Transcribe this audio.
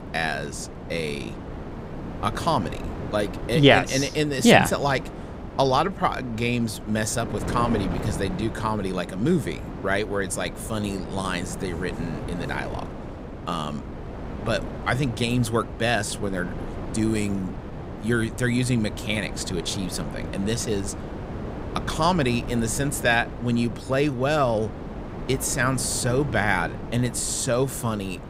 as a a comedy, like in yes. and, and, and the sense yeah. that like a lot of pro- games mess up with comedy because they do comedy like a movie, right? Where it's like funny lines that they written in the dialogue. Um, but I think games work best when they're doing you they're using mechanics to achieve something. And this is a comedy in the sense that when you play well, it sounds so bad and it's so funny